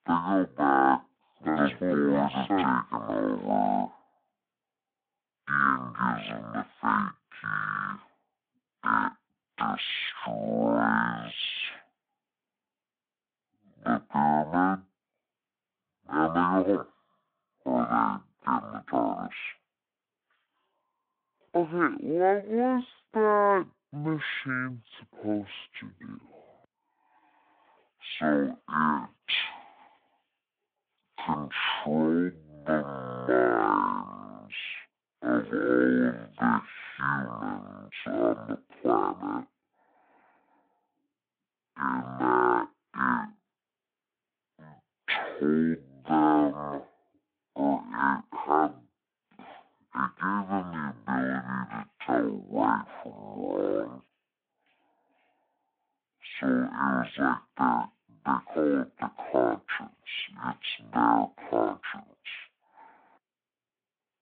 go back. That's the board have taken over. Ian gives him the fake key. It destroys the pyramid, and they go home, or they get in the TARDIS. Okay, what was that machine supposed to do? So it controlled the minds of all of the humans on the planet, in that it. Told them, or it had it gave them the ability to tell right from wrong, so it was like they they call it the conscience, it's their conscience.